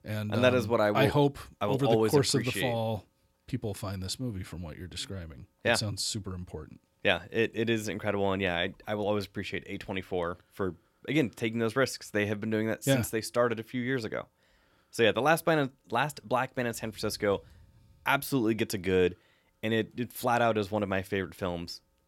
and um, that is what I, will, I hope I will over always the course appreciate. of the fall, people find this movie. From what you're describing, yeah, that sounds super important. Yeah, it, it is incredible, and yeah, I, I will always appreciate a twenty four for again, taking those risks, they have been doing that yeah. since they started a few years ago. so yeah, the last black man in san francisco absolutely gets a good, and it, it flat out is one of my favorite films